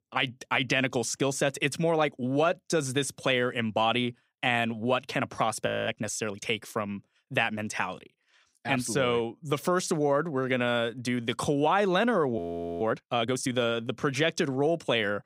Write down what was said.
I- identical skill sets. It's more like what does this player embody and what can a prospect necessarily take from that mentality? Absolutely. And so the first award we're going to do, the Kawhi Leonard Award uh, goes to the, the projected role player